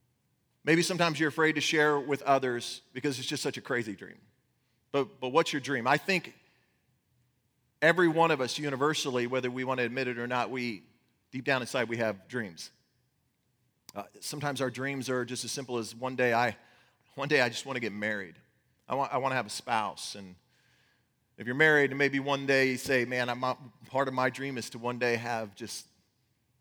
maybe sometimes you're afraid to share with others because it's just such a crazy dream but, but what's your dream i think every one of us universally whether we want to admit it or not we deep down inside we have dreams uh, sometimes our dreams are just as simple as one day i, one day I just want to get married i want, I want to have a spouse and if you're married and maybe one day you say man I'm not, part of my dream is to one day have just